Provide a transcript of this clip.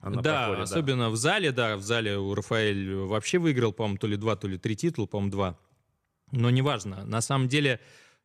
Она да, проходит, Особенно да. в зале, да. В зале у Рафаэль вообще выиграл, по-моему, то ли два, то ли три титула, по-моему, два. Но неважно. На самом деле,